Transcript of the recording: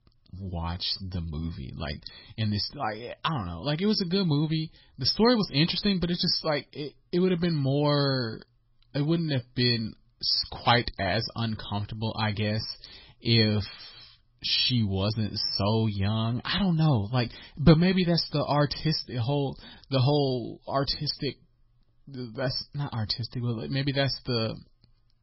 watch the movie. Like in this like I don't know. Like it was a good movie. The story was interesting, but it's just like it, it would have been more it wouldn't have been quite as uncomfortable, I guess, if she wasn't so young i don't know like but maybe that's the artistic whole the whole artistic that's not artistic but like maybe that's the